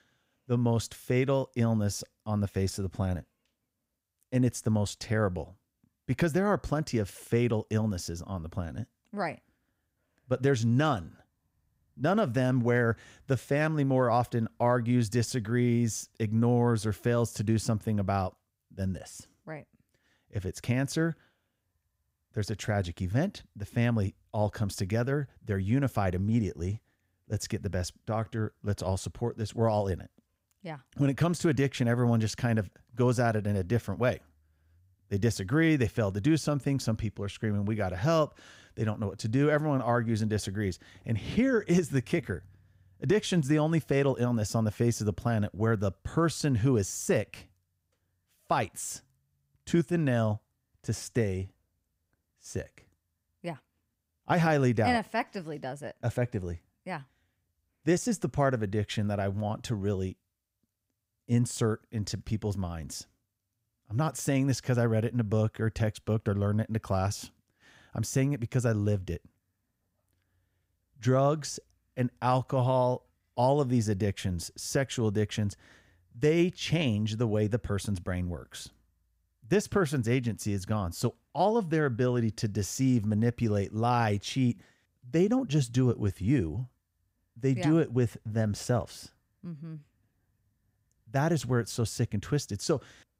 the most fatal illness on the face of the planet. And it's the most terrible because there are plenty of fatal illnesses on the planet. Right. But there's none. None of them where the family more often argues, disagrees, ignores or fails to do something about than this. Right. If it's cancer, there's a tragic event, the family all comes together, they're unified immediately. Let's get the best doctor, let's all support this. We're all in it. Yeah. When it comes to addiction, everyone just kind of goes at it in a different way. They disagree, they fail to do something. Some people are screaming, "We got to help." They don't know what to do. Everyone argues and disagrees. And here is the kicker. Addiction's the only fatal illness on the face of the planet where the person who is sick fights tooth and nail to stay sick yeah i highly doubt it and effectively does it effectively yeah this is the part of addiction that i want to really insert into people's minds i'm not saying this because i read it in a book or textbook or learned it in a class i'm saying it because i lived it drugs and alcohol all of these addictions sexual addictions they change the way the person's brain works this person's agency is gone so all of their ability to deceive, manipulate, lie, cheat, they don't just do it with you, they yeah. do it with themselves. Mm-hmm. That is where it's so sick and twisted. So,